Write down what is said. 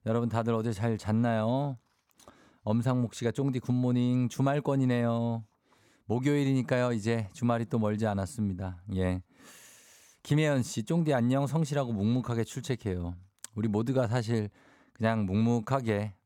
여러분 다들 어제 잘 잤나요? 엄상목 씨가 쫑디 굿모닝. 주말권이네요. 목요일이니까요. 이제 주말이 또 멀지 않았습니다. 예. 김혜연 씨, 쫑디 안녕. 성실하고 묵묵하게 출첵해요 우리 모두가 사실 그냥 묵묵하게